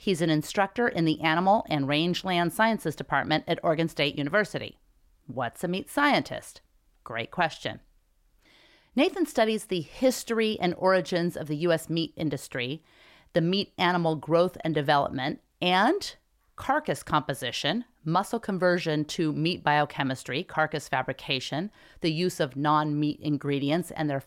he's an instructor in the Animal and Rangeland Sciences Department at Oregon State University. What's a meat scientist? Great question. Nathan studies the history and origins of the U.S. meat industry. The meat animal growth and development, and carcass composition, muscle conversion to meat biochemistry, carcass fabrication, the use of non meat ingredients and their